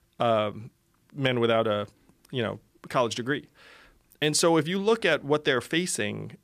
uh, men without a you know, college degree. And so, if you look at what they're facing,